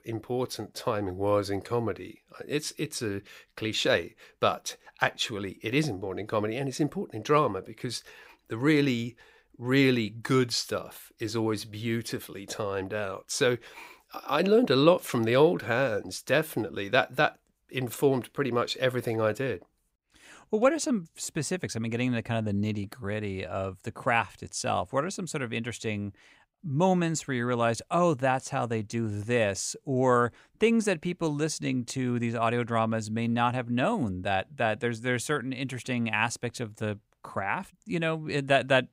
important timing was in comedy it's it's a cliche but actually it is important in comedy and it's important in drama because the really really good stuff is always beautifully timed out so i learned a lot from the old hands definitely that that informed pretty much everything i did well what are some specifics? I mean getting into kind of the nitty-gritty of the craft itself. What are some sort of interesting moments where you realized, oh, that's how they do this, or things that people listening to these audio dramas may not have known that, that there's there's certain interesting aspects of the craft, you know, that that